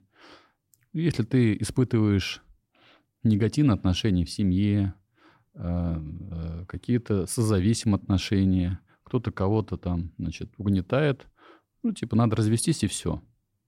если ты испытываешь негативные отношения в семье какие-то созависимые отношения, кто-то кого-то там, значит, угнетает. Ну, типа, надо развестись и все.